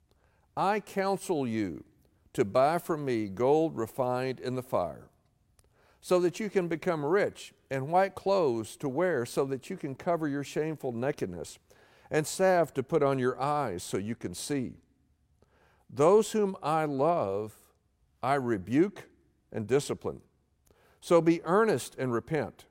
I counsel you to buy from me gold refined in the fire so that you can become rich and white clothes to wear so that you can cover your shameful nakedness and salve to put on your eyes so you can see. Those whom I love, I rebuke and discipline. So be earnest and repent.